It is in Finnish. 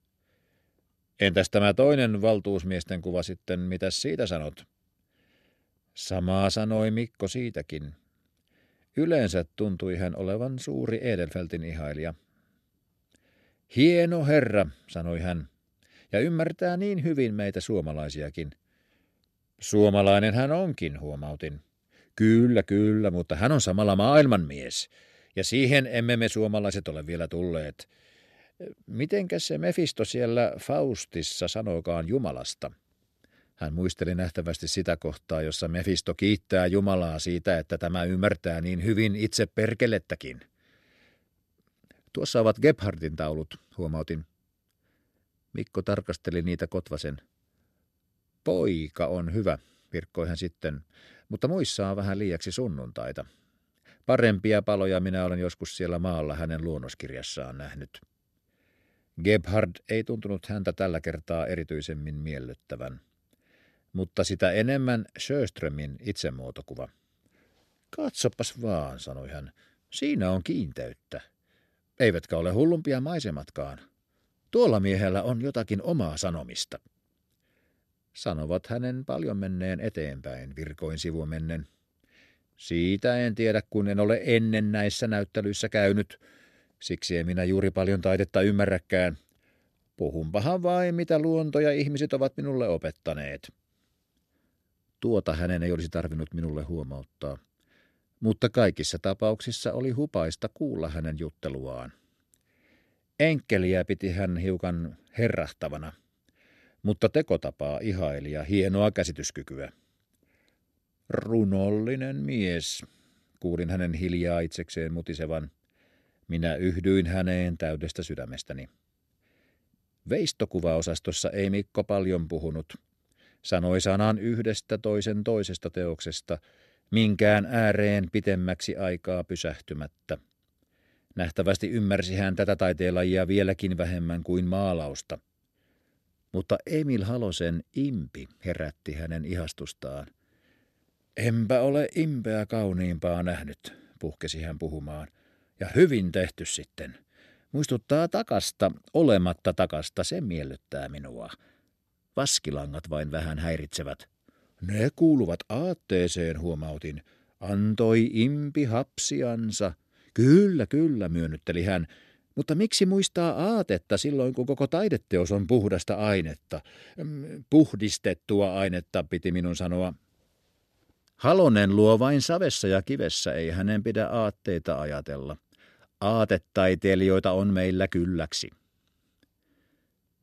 tämä toinen valtuusmiesten kuva sitten, mitä siitä sanot? Samaa sanoi Mikko siitäkin. Yleensä tuntui hän olevan suuri Edelfeltin ihailija. Hieno herra, sanoi hän, ja ymmärtää niin hyvin meitä suomalaisiakin. Suomalainen hän onkin, huomautin. Kyllä, kyllä, mutta hän on samalla maailmanmies. Ja siihen emme me suomalaiset ole vielä tulleet. Mitenkä se Mefisto siellä Faustissa sanookaan Jumalasta? Hän muisteli nähtävästi sitä kohtaa, jossa Mefisto kiittää Jumalaa siitä, että tämä ymmärtää niin hyvin itse perkelettäkin. Tuossa ovat Gebhardin taulut, huomautin. Mikko tarkasteli niitä kotvasen. Poika on hyvä virkkoi hän sitten, mutta muissa on vähän liiaksi sunnuntaita. Parempia paloja minä olen joskus siellä maalla hänen luonnoskirjassaan nähnyt. Gebhard ei tuntunut häntä tällä kertaa erityisemmin miellyttävän. Mutta sitä enemmän Sjöströmin itsemuotokuva. Katsopas vaan, sanoi hän, siinä on kiinteyttä. Eivätkä ole hullumpia maisematkaan. Tuolla miehellä on jotakin omaa sanomista sanovat hänen paljon menneen eteenpäin virkoin sivu mennen. Siitä en tiedä, kun en ole ennen näissä näyttelyissä käynyt. Siksi ei minä juuri paljon taidetta ymmärräkään. Puhunpahan vain, mitä luontoja ihmiset ovat minulle opettaneet. Tuota hänen ei olisi tarvinnut minulle huomauttaa. Mutta kaikissa tapauksissa oli hupaista kuulla hänen jutteluaan. Enkeliä piti hän hiukan herrahtavana, mutta tekotapaa tapaa ja hienoa käsityskykyä. Runollinen mies, kuulin hänen hiljaa itsekseen mutisevan. Minä yhdyin häneen täydestä sydämestäni. Veistokuvaosastossa ei Mikko paljon puhunut. Sanoi sanan yhdestä toisen toisesta teoksesta, minkään ääreen pitemmäksi aikaa pysähtymättä. Nähtävästi ymmärsi hän tätä taiteenlajia vieläkin vähemmän kuin maalausta mutta Emil Halosen impi herätti hänen ihastustaan. Enpä ole impeä kauniimpaa nähnyt, puhkesi hän puhumaan. Ja hyvin tehty sitten. Muistuttaa takasta, olematta takasta, se miellyttää minua. Vaskilangat vain vähän häiritsevät. Ne kuuluvat aatteeseen, huomautin. Antoi impi hapsiansa. Kyllä, kyllä, myönnytteli hän. Mutta miksi muistaa aatetta silloin, kun koko taideteos on puhdasta ainetta? Puhdistettua ainetta, piti minun sanoa. Halonen luo vain savessa ja kivessä, ei hänen pidä aatteita ajatella. Aatettaiteilijoita on meillä kylläksi.